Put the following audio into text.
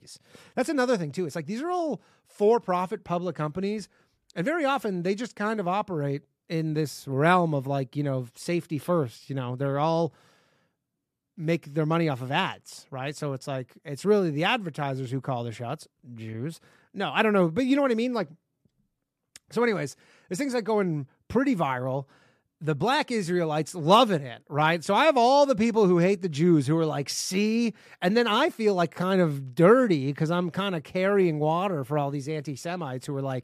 That's another thing, too. It's like these are all for-profit public companies. And very often they just kind of operate in this realm of like, you know, safety first, you know, they're all make their money off of ads, right? So it's like it's really the advertisers who call the shots Jews. No, I don't know, but you know what I mean? Like so, anyways, there's things that like going pretty viral the black israelites loving it right so i have all the people who hate the jews who are like see and then i feel like kind of dirty because i'm kind of carrying water for all these anti-semites who are